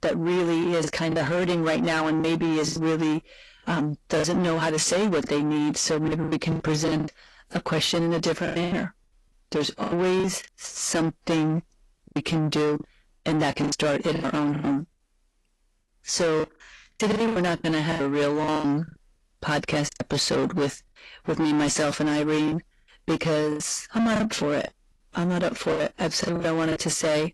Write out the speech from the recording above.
that really is kind of hurting right now and maybe is a really um, doesn't know how to say what they need so maybe we can present a question in a different manner there's always something we can do and that can start in our own home. So today we're not going to have a real long podcast episode with with me myself and Irene because I'm not up for it. I'm not up for it. I've said what I wanted to say.